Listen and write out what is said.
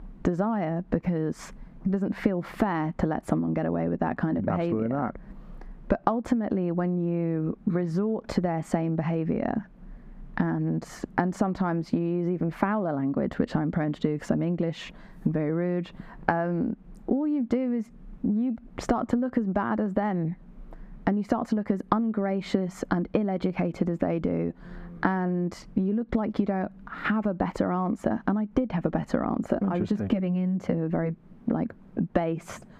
desire because it doesn't feel fair to let someone get away with that kind of Absolutely behavior. Not. But ultimately, when you resort to their same behavior, and, and sometimes you use even fouler language, which i'm prone to do because i'm english, and very rude. Um, all you do is you start to look as bad as them, and you start to look as ungracious and ill-educated as they do, and you look like you don't have a better answer, and i did have a better answer. i was just giving in to a very like base